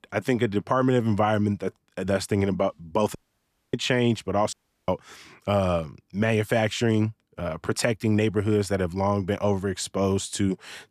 I think a Department of Environment that that's thinking about both climate change, but also about uh, manufacturing. Uh, protecting neighborhoods that have long been overexposed to